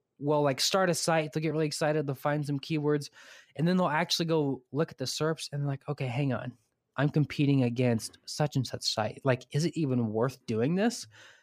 Will like start a site, they'll get really excited, they'll find some keywords, and then they'll actually go look at the SERPs and, like, okay, hang on, I'm competing against such and such site. Like, is it even worth doing this?